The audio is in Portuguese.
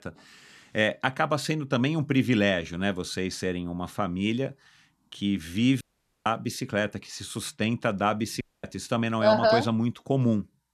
É, acaba sendo também um privilégio, né, vocês serem uma família que vive da bicicleta, que se sustenta da bicicleta, isso também não é uhum. uma coisa muito comum.